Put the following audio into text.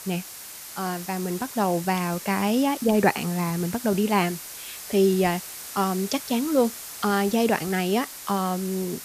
nè. Uh, và mình bắt đầu vào cái giai đoạn là mình bắt đầu đi làm. Thì uh, um, chắc chắn luôn, uh, giai đoạn này á... Uh, um,